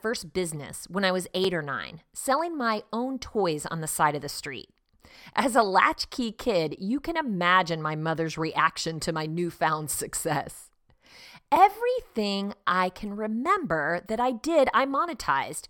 business when I was eight or nine, selling my own toys on the side of the street. As a latchkey kid, you can imagine my mother's reaction to my newfound success. Everything I can remember that I did, I monetized,